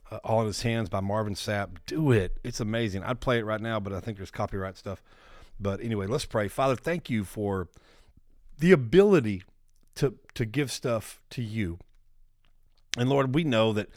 uh, all in his hands by Marvin Sapp do it it's amazing i'd play it right now but i think there's copyright stuff but anyway let's pray father thank you for the ability to to give stuff to you and lord we know that